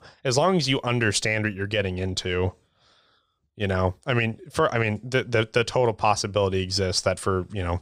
as long as you understand what you're getting into, you know, I mean, for I mean, the the, the total possibility exists that for you know,